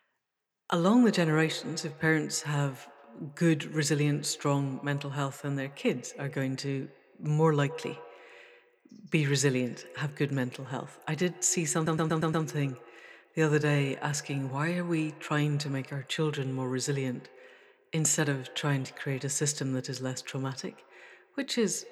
along the generations if parents have good resilient strong mental health then their kids are going to more likely be resilient have good mental health i did see something the other day asking why are we trying to make our children more resilient instead of trying to create a system that is less traumatic which is